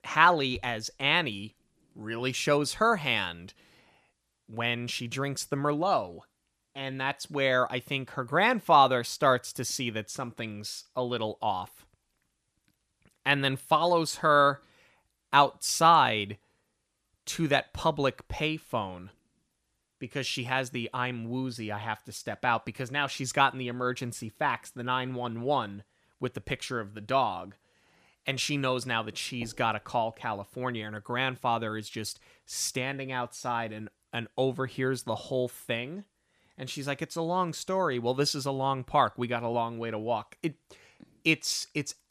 hallie as annie really shows her hand when she drinks the merlot and that's where i think her grandfather starts to see that something's a little off and then follows her outside to that public payphone because she has the i'm woozy i have to step out because now she's gotten the emergency fax the 911 with the picture of the dog and she knows now that she's got to call california and her grandfather is just standing outside and, and overhears the whole thing and she's like it's a long story. Well, this is a long park. We got a long way to walk. It it's it's